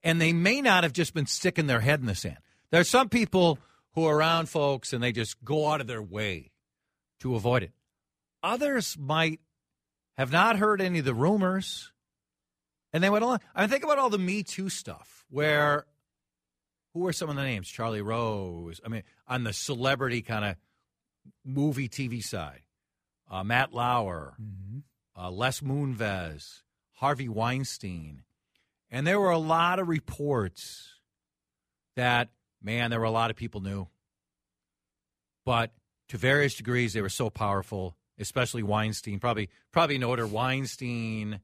and they may not have just been sticking their head in the sand there's some people who are around folks and they just go out of their way to avoid it others might have not heard any of the rumors and they went along. I mean, think about all the Me Too stuff, where who were some of the names? Charlie Rose. I mean, on the celebrity kind of movie, TV side, uh, Matt Lauer, mm-hmm. uh, Les Moonves, Harvey Weinstein. And there were a lot of reports that man, there were a lot of people knew, but to various degrees, they were so powerful, especially Weinstein. Probably, probably in order, Weinstein.